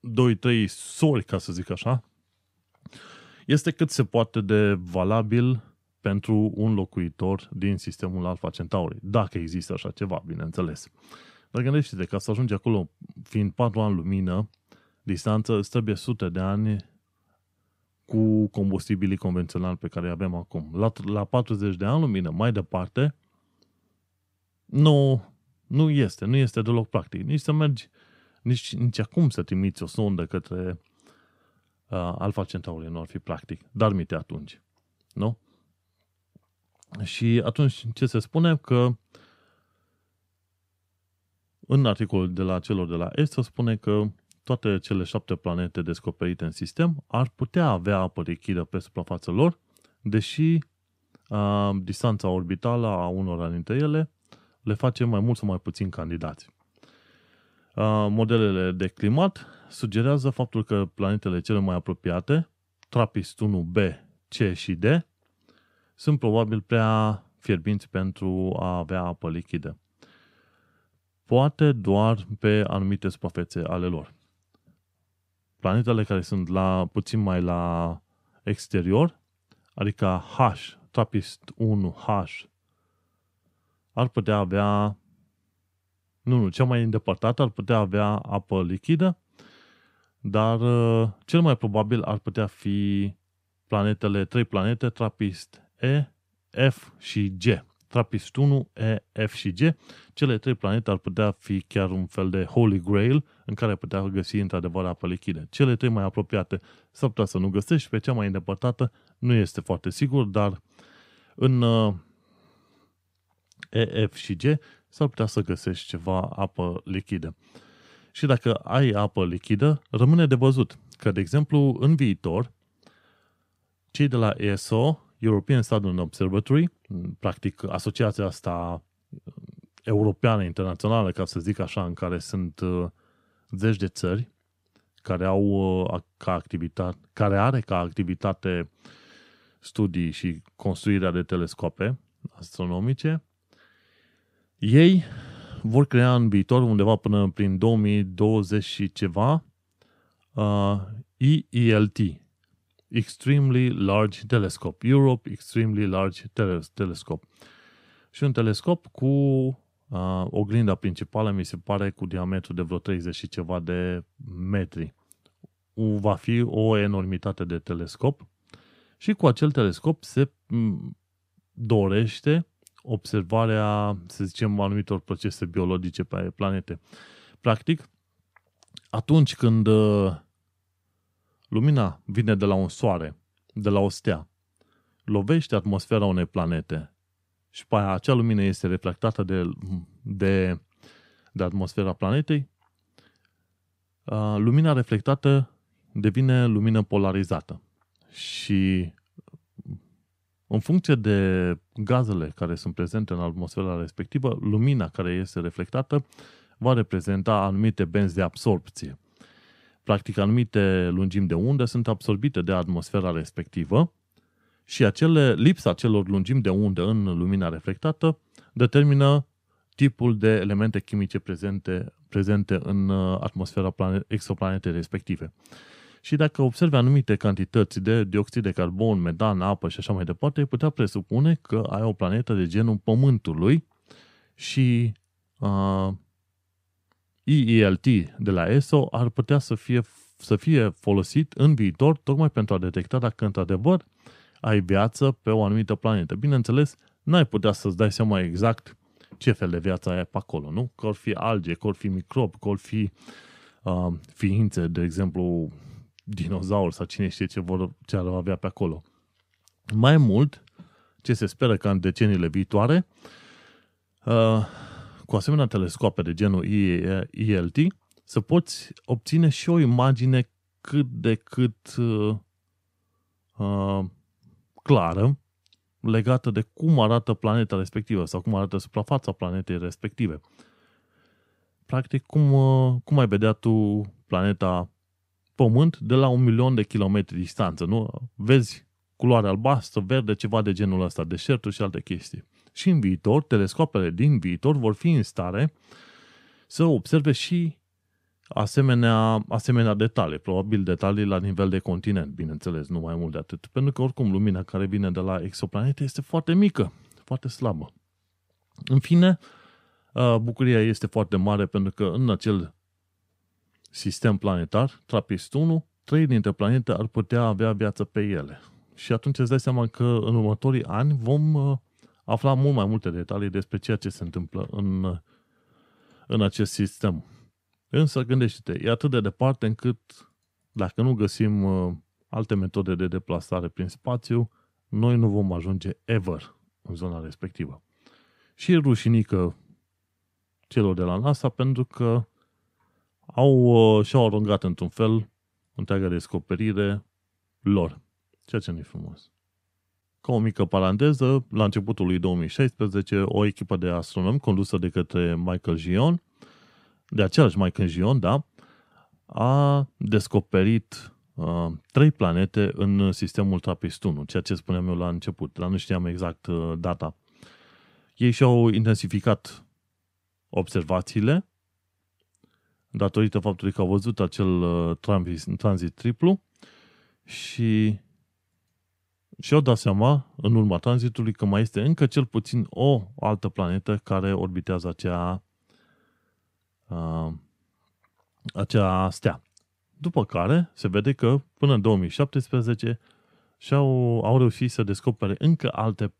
două, sori ca să zic așa este cât se poate de valabil pentru un locuitor din sistemul Alpha Centauri dacă există așa ceva, bineînțeles dar gândește-te, ca să ajungi acolo fiind 4 ani lumină distanță, îți trebuie sute de ani cu combustibilii convenționali pe care îi avem acum la, la 40 de ani lumină, mai departe nu, nu este, nu este deloc practic. Nici să mergi, nici, nici acum să trimiți o sondă către uh, Alfa Centauri nu ar fi practic. Dar mi atunci, nu? Și atunci ce se spune? Că în articolul de la celor de la S se spune că toate cele șapte planete descoperite în sistem ar putea avea apă lichidă pe suprafața lor, deși uh, distanța orbitală a unora dintre ele le face mai mult sau mai puțin candidați. Uh, modelele de climat sugerează faptul că planetele cele mai apropiate, Trapist 1 B, C și D, sunt probabil prea fierbinți pentru a avea apă lichidă. Poate doar pe anumite suprafețe ale lor. Planetele care sunt la puțin mai la exterior, adică H, Trapist 1 H, ar putea avea nu, nu, cea mai îndepărtată ar putea avea apă lichidă, dar cel mai probabil ar putea fi planetele, trei planete, Trapist E, F și G. Trapist 1, E, F și G. Cele trei planete ar putea fi chiar un fel de Holy Grail în care ar putea găsi într-adevăr apă lichidă. Cele trei mai apropiate s-ar putea să nu găsești, și pe cea mai îndepărtată nu este foarte sigur, dar în E, F și G, s-ar putea să găsești ceva apă lichidă. Și dacă ai apă lichidă, rămâne de văzut. Că, de exemplu, în viitor, cei de la ESO, European Southern Observatory, practic asociația asta europeană, internațională, ca să zic așa, în care sunt zeci de țări, care, au, ca activitate, care are ca activitate studii și construirea de telescope astronomice, ei vor crea în viitor, undeva până prin 2020 și ceva, IELT. Uh, Extremely Large Telescope. Europe Extremely Large Telescope. Și un telescop cu uh, oglinda principală, mi se pare, cu diametru de vreo 30 și ceva de metri. Va fi o enormitate de telescop. Și cu acel telescop se dorește observarea, să zicem, anumitor procese biologice pe planete. Practic, atunci când lumina vine de la un soare, de la o stea, lovește atmosfera unei planete și pe acea lumină este reflectată de, de, de atmosfera planetei, lumina reflectată devine lumină polarizată. Și... În funcție de gazele care sunt prezente în atmosfera respectivă, lumina care este reflectată va reprezenta anumite benzi de absorpție. Practic, anumite lungimi de undă sunt absorbite de atmosfera respectivă și acele, lipsa celor lungimi de undă în lumina reflectată determină tipul de elemente chimice prezente, prezente în atmosfera exoplanetei respective. Și dacă observi anumite cantități de dioxid de carbon, metan, apă și așa mai departe, ai putea presupune că ai o planetă de genul Pământului și uh, IELT de la ESO ar putea să fie, să fie folosit în viitor tocmai pentru a detecta dacă într-adevăr ai viață pe o anumită planetă. Bineînțeles, n-ai putea să-ți dai seama exact ce fel de viață ai pe acolo, nu? Că ori fi alge, că ori fi microb, că ori fi uh, ființe, de exemplu, dinozaul sau cine știe ce vor ce ar avea pe acolo. Mai mult, ce se speră ca în deceniile viitoare, cu asemenea telescoape de genul E-ELT, să poți obține și o imagine cât de cât uh, clară legată de cum arată planeta respectivă sau cum arată suprafața planetei respective. Practic, cum, uh, cum ai vedea tu planeta pământ de la un milion de kilometri distanță. Nu? Vezi culoare albastră, verde, ceva de genul ăsta, deșertul și alte chestii. Și în viitor, telescopele din viitor vor fi în stare să observe și asemenea, asemenea detalii, probabil detalii la nivel de continent, bineînțeles, nu mai mult de atât, pentru că oricum lumina care vine de la exoplanete este foarte mică, foarte slabă. În fine, bucuria este foarte mare pentru că în acel sistem planetar, Trappist-1, trei dintre planete ar putea avea viață pe ele. Și atunci îți dai seama că în următorii ani vom afla mult mai multe detalii despre ceea ce se întâmplă în, în acest sistem. Însă gândește-te, e atât de departe încât dacă nu găsim alte metode de deplasare prin spațiu, noi nu vom ajunge ever în zona respectivă. Și e rușinică celor de la NASA pentru că au uh, și-au alungat într-un fel întreaga descoperire lor. Ceea ce nu frumos. Ca o mică paranteză, la începutul lui 2016, o echipă de astronomi condusă de către Michael Gion, de același Michael Gion, da, a descoperit uh, trei planete în sistemul trappist ceea ce spuneam eu la început, dar nu știam exact data. Ei și-au intensificat observațiile datorită faptului că au văzut acel tranzit triplu și și-au dat seama în urma tranzitului că mai este încă cel puțin o altă planetă care orbitează acea, uh, acea stea. După care se vede că până în 2017 și -au, reușit să descopere încă alte